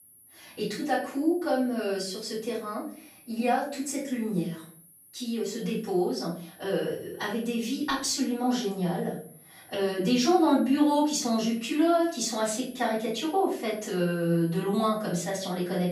Et tout à coup, comme sur ce terrain, il y a toute cette lumière qui se dépose avec des vies absolument géniales. Euh, des gens dans le bureau qui sont en jupe-culotte, qui sont assez caricaturaux au en fait, euh, de loin comme ça si on ne les connaît